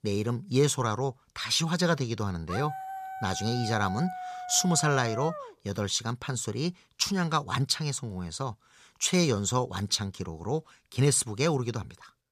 이름 예소라로 다시 화제가 되기도 하는데요. 나중에 이자람은 20살 나이로 8시간 판소리 춘향가 완창에 성공해서 최연소 완창 기록으로 기네스북에 오르기도 합니다.